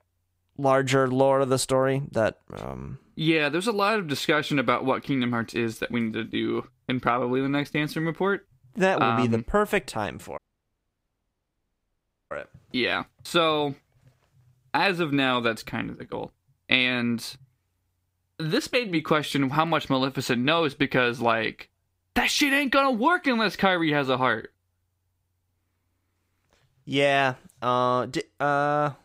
larger lore of the story. That um... yeah, there's a lot of discussion about what Kingdom Hearts is that we need to do in probably the next answering report. That will um, be the perfect time for it. Yeah. So as of now, that's kind of the goal. And this made me question how much Maleficent knows because like that shit ain't gonna work unless Kyrie has a heart. Yeah. Uh d- uh